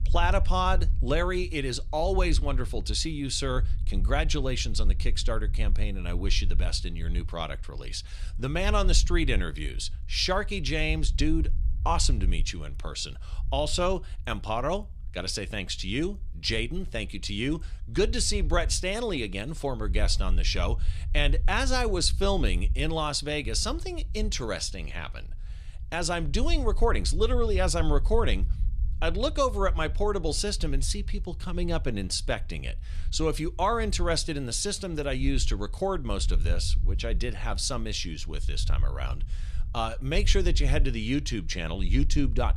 platypod larry it is always wonderful to see you sir congratulations on the kickstarter campaign and i wish you the best in your new product release the man on the street interviews sharky james dude awesome to meet you in person also amparo gotta say thanks to you jaden thank you to you good to see brett stanley again former guest on the show and as i was filming in las vegas something interesting happened as I'm doing recordings, literally as I'm recording, I'd look over at my portable system and see people coming up and inspecting it. So, if you are interested in the system that I use to record most of this, which I did have some issues with this time around. Uh, make sure that you head to the youtube channel